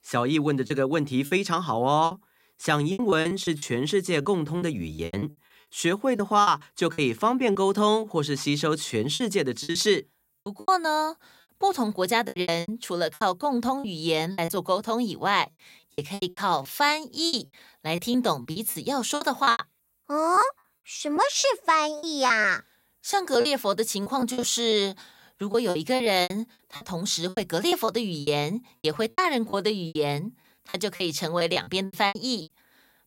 小易问的这个问题非常好哦。像英文是全世界共通的语言，学会的话就可以方便沟通，或是吸收全世界的知识。不过呢。不同国家的人，除了靠共通语言来做沟通以外，也可以靠翻译来听懂彼此要说的话。哦，什么是翻译呀、啊？像格列佛的情况就是，如果有一个人，他同时会格列佛的语言，也会大人国的语言，他就可以成为两边的翻译